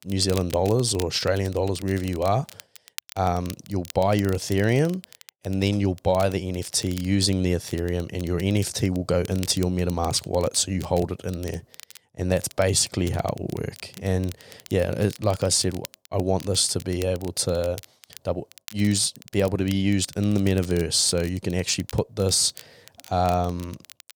New Zealand dollars or Australian dollars wherever you are. Um, you'll buy your Ethereum, and then you'll buy the NFT using the Ethereum, and your NFT will go into your MetaMask wallet, so you hold it in there and that's basically how it will work. and, yeah, it, like i said, i want this to be able to double use, be able to be used in the metaverse. so you can actually put this um,